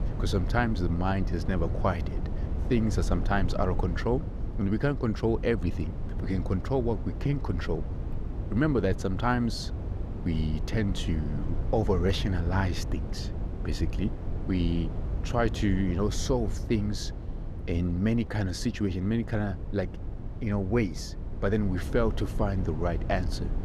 sometimes the mind is never quieted. Things are sometimes out of control, and we can't control everything. We can control what we can control. Remember that sometimes. We tend to over rationalize things. Basically, we try to, you know, solve things in many kind of situations, many kind of like, you know, ways. But then we fail to find the right answer.